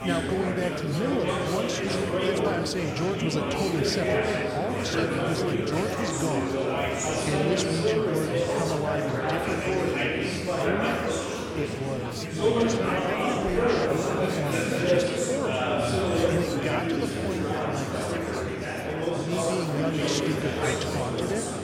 now going back to the middle of it once george that's why i'm saying george was a totally separate thing all of a sudden it was like george was gone and this ouija board had come alive in a different way it was rude it was like just in every way shape and form was just horrible and it got to the point that like me being young and stupid i taunted it